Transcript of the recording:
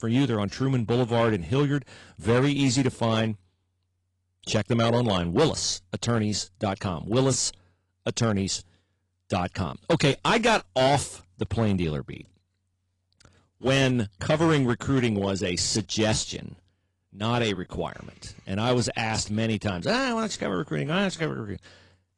you. They're on Truman Boulevard and Hilliard. Very easy to find. Check them out online, willisattorneys.com. Willisattorneys.com. Okay, I got off the plane dealer beat when covering recruiting was a suggestion, not a requirement. And I was asked many times, ah, why don't you cover recruiting? Why don't you cover recruiting?